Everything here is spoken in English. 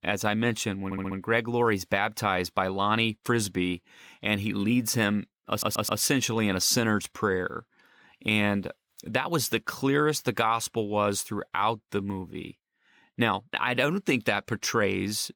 as I mentioned, when Greg Laurie's baptized by Lonnie Frisbee, and he leads him essentially in a sinner's prayer. And that was the clearest the gospel was throughout the movie. Now, I don't think that portrays